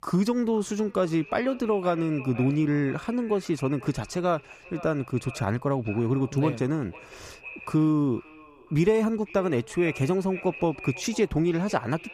그 정도 수준까지 빨려 들어가는 그 논의를 하는 것이 저는 그 자체가 일단 그 좋지 않을 거라고 보고요. 그리고 두 번째는 네. 그 미래한국당은 의 애초에 개정 선거법 그 취지에 동의를 하지 않았기